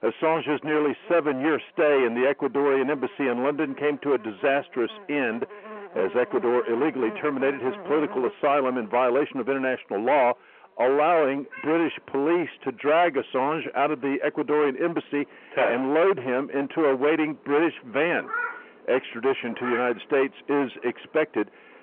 Assange's nearly seven year stay in the Ecuadorian embassy in London came to a disastrous end as Ecuador illegally terminated his political asylum in violation of international law, allowing British police to drag Assange out of the Ecuadorian embassy and load him into a waiting British van. Extradition to the United States is expected.